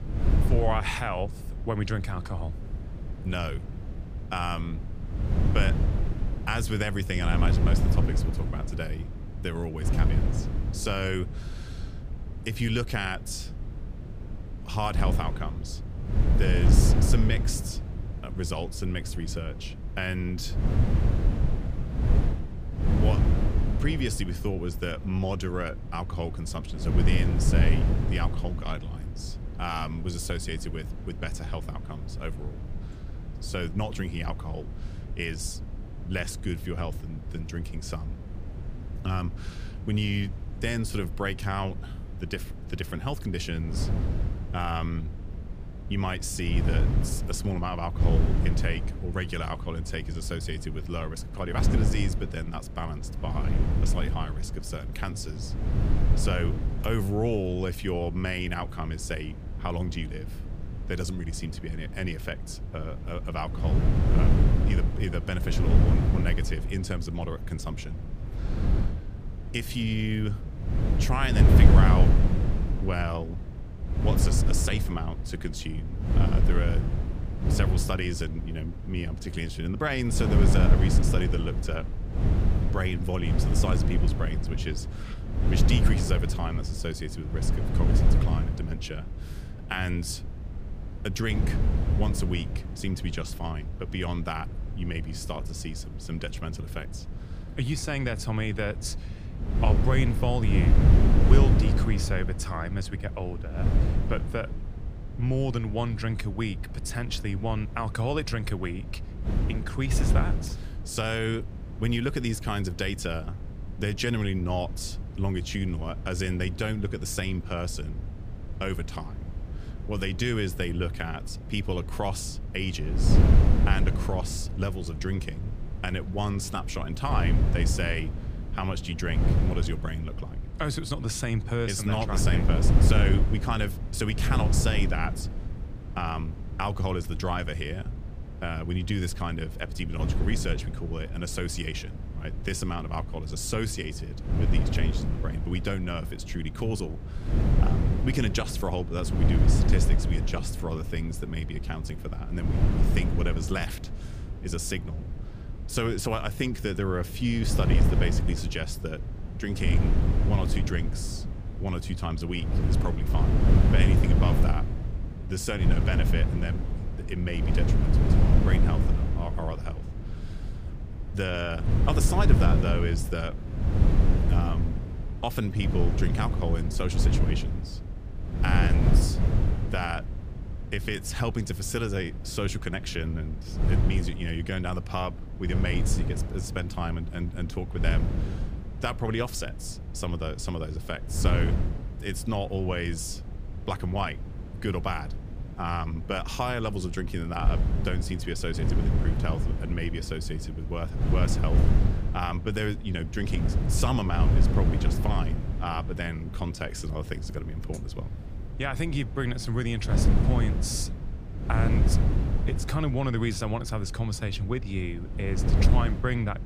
for our health when we drink alcohol? No, um, but as with everything, and I imagine most of the topics we'll talk about today, there are always caveats. So, if you look at hard health outcomes, there's some mixed results and mixed research, and what. Previously, we thought was that moderate alcohol consumption, so within say the alcohol guidelines, um, was associated with with better health outcomes overall. So, not drinking alcohol is less good for your health than than drinking some. Um, when you then sort of break out the different the different health conditions. Um, you might see that a small amount of alcohol intake or regular alcohol intake is associated with lower risk of cardiovascular disease but then that's balanced by a slightly higher risk of certain cancers so overall if your main outcome is say how long do you live there doesn't really seem to be any any effects uh, of alcohol uh, either either beneficial or, or or negative in terms of moderate consumption if you try and then figure out well What's a, a safe amount to consume? Uh, there are several studies, and you know, me, I'm particularly interested in the brain. So there was a, a recent study that looked at brain volume, so the size of people's brains, which is which decreases over time. That's associated with risk of cognitive decline and dementia. And a drink once a week seemed to be just fine, but beyond that, you maybe start to see some some detrimental effects. Are you saying there, Tommy, that? Our brain volume will decrease over time as we get older, but that more than one drink a week, potentially one alcoholic drink a week, increases that? So, when you look at these kinds of data, they're generally not longitudinal, as in they don't look at the same person over time. What they do is they look at people across ages and across levels of drinking. And at one snapshot in time, they say, how much do you drink, and what does your brain look like? Oh, so it's not the same person. It's not the same person. So we kind of, so we cannot say that um, alcohol is the driver here. Uh, when you do this kind of epidemiological research, we call it an association. Right, this amount of alcohol is associated with these changes in the brain, but we don't know if it's truly causal. Um, we can adjust for a whole, but that's what we do with statistics. We adjust for other things that may be accounting for that, and then we we think whatever's left is a signal. So, so, I think that there are a few studies that basically suggest that drinking one or two drinks one or two times a week is probably fine. But anything above that, there's certainly no benefit. And then it may be detrimental to our brain health and our, our other health. The other side of that, though, is that um, often people drink alcohol in social situations and that. If it's helping to facilitate social connection and it means, you know, you're going down the pub with your mates and you get to spend time and, and, and talk with them, that probably offsets some of the, some of those effects. So it's not always black and white, good or bad. Um, but higher levels of drinking than that are, don't seem to be associated with improved health and maybe associated with worse, worse health. Um, but, there, you know, drinking some amount is probably just fine, uh, but then context and other things are going to be important as well. Yeah, I think you've brought up some really interesting points. And it's kind of one of the reasons I wanted to have this conversation with you is to try and bring that